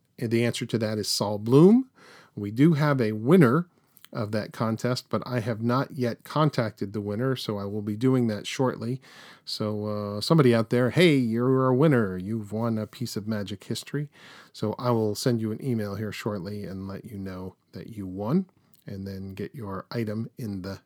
the answer to that is Saul Bloom. We do have a winner of that contest, but I have not yet contacted the winner, so I will be doing that shortly. So uh, somebody out there, hey, you're a winner! You've won a piece of magic history. So I will send you an email here shortly and let you know that you won. And then get your item in the